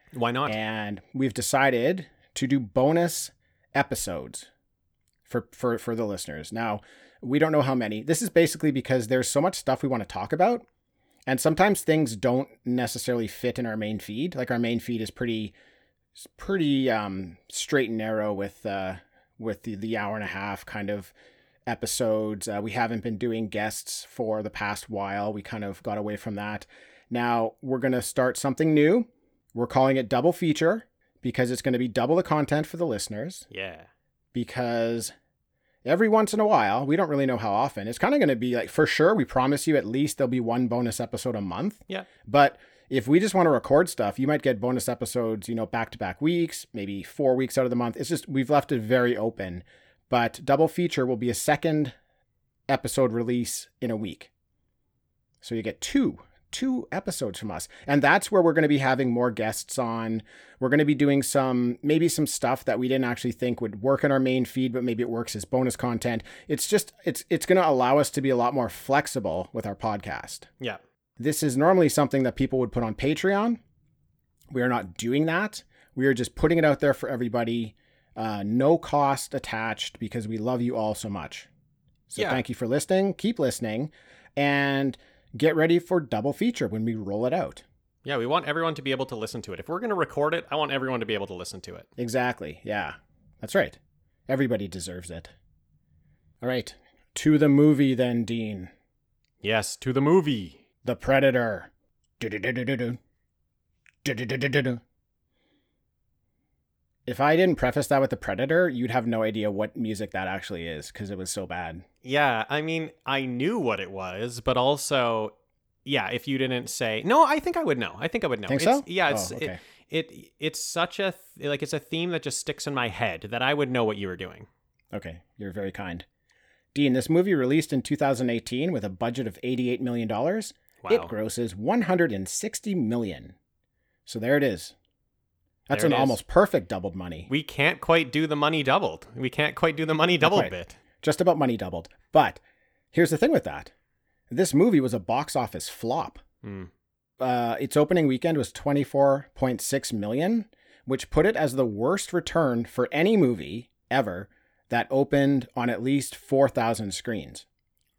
Why not? And we've decided to do bonus episodes for, for for the listeners. Now, we don't know how many. This is basically because there's so much stuff we want to talk about and sometimes things don't necessarily fit in our main feed. Like our main feed is pretty pretty um straight and narrow with uh with the, the hour and a half kind of episodes. Uh, we haven't been doing guests for the past while. We kind of got away from that. Now we're going to start something new. We're calling it double feature because it's going to be double the content for the listeners. Yeah. Because every once in a while, we don't really know how often, it's kind of going to be like for sure, we promise you at least there'll be one bonus episode a month. Yeah. But if we just want to record stuff, you might get bonus episodes, you know, back-to-back weeks, maybe 4 weeks out of the month. It's just we've left it very open. But double feature will be a second episode release in a week. So you get two, two episodes from us. And that's where we're going to be having more guests on. We're going to be doing some maybe some stuff that we didn't actually think would work in our main feed, but maybe it works as bonus content. It's just it's it's going to allow us to be a lot more flexible with our podcast. Yeah. This is normally something that people would put on Patreon. We are not doing that. We are just putting it out there for everybody, uh, no cost attached, because we love you all so much. So, yeah. thank you for listening. Keep listening and get ready for double feature when we roll it out. Yeah, we want everyone to be able to listen to it. If we're going to record it, I want everyone to be able to listen to it. Exactly. Yeah, that's right. Everybody deserves it. All right. To the movie, then, Dean. Yes, to the movie the predator. Do-do-do-do-do-do. Do-do-do-do-do-do. if i didn't preface that with the predator, you'd have no idea what music that actually is, because it was so bad. yeah, i mean, i knew what it was, but also, yeah, if you didn't say no, i think i would know. i think i would know. Think it's, so? yeah, it's, oh, okay. it, it, it's such a, th- like, it's a theme that just sticks in my head that i would know what you were doing. okay, you're very kind. dean, this movie released in 2018 with a budget of $88 million. Wow. it grosses 160 million so there it is that's there an is. almost perfect doubled money we can't quite do the money doubled we can't quite do the money doubled right. bit just about money doubled but here's the thing with that this movie was a box office flop mm. uh, its opening weekend was 24.6 million which put it as the worst return for any movie ever that opened on at least 4000 screens